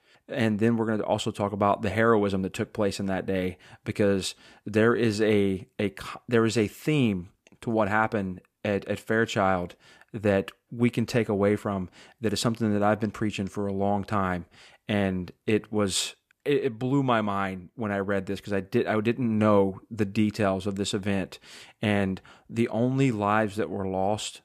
And then we're going to also talk about the heroism that took place in that day because there is a, a, there is a theme to what happened at, at Fairchild that we can take away from that is something that I've been preaching for a long time and it was, it blew my mind when I read this because I did I didn't know the details of this event, and the only lives that were lost